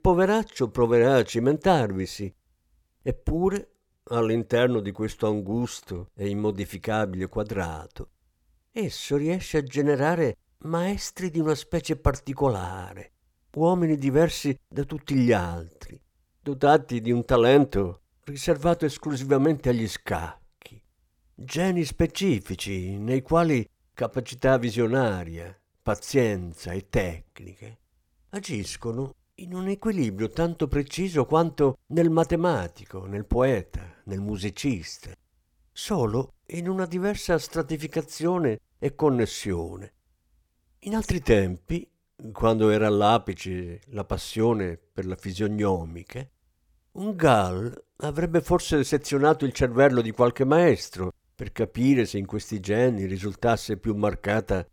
poveraccio proverà a cimentarvisi. Eppure, all'interno di questo angusto e immodificabile quadrato, esso riesce a generare maestri di una specie particolare, uomini diversi da tutti gli altri, dotati di un talento riservato esclusivamente agli scacchi, geni specifici nei quali Capacità visionaria, pazienza e tecniche, agiscono in un equilibrio tanto preciso quanto nel matematico, nel poeta, nel musicista, solo in una diversa stratificazione e connessione. In altri tempi, quando era all'apice la passione per la fisiognomica, un Gall avrebbe forse sezionato il cervello di qualche maestro. Per capire se in questi geni risultasse più marcata